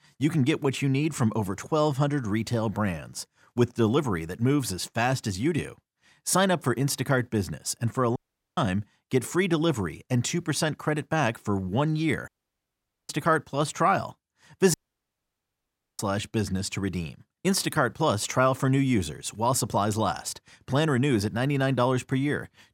you can get what you need from over twelve hundred retail brands with delivery that moves as fast as you do. Sign up for Instacart Business and for a time, get free delivery and two percent credit back for one year Instacart Plus trial. Visit instacart.com/business to redeem. Instacart Plus trial for new users while supplies last. Plan renews at $99 per year,